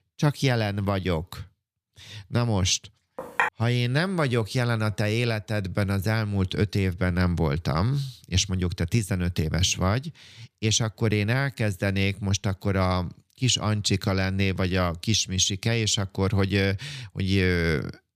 csak jelen vagyok. Na most, ha én nem vagyok jelen a te életedben, az elmúlt öt évben nem voltam, és mondjuk te 15 éves vagy, és akkor én elkezdenék, most akkor a kis Ancsika lenné, vagy a kis Misike, és akkor, hogy. hogy